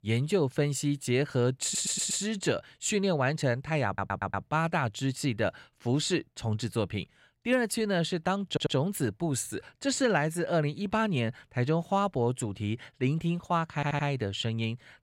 研究分析，结合织者训练完成泰雅八大织器的服饰重制作品。第二区呢是当种子不死，这是来自二零一八年台中花博主题“聆听花开的声音”